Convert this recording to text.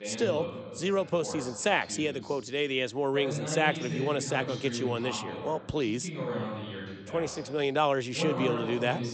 still zero postseason sacks. He had the quote today that he has more rings than sacks, but if you want a sack, I'll get you one this year. Well, please. $26 million, you should be able to do that.